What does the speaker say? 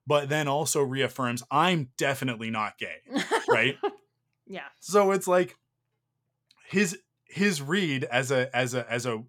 but then also reaffirms i'm definitely not gay right yeah so it's like his his read as a as a as a